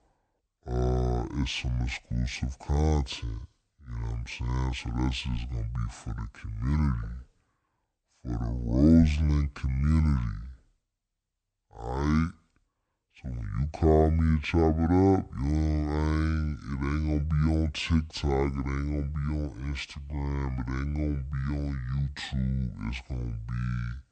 uh, as some exclusive content. You know what I'm saying? So that's just gonna be for the community, for the Roseland community. All right? So when you call me to chop it up, you know what I ain't, It ain't gonna be on TikTok, it ain't gonna be on Instagram, it ain't gonna be on YouTube. It's gonna be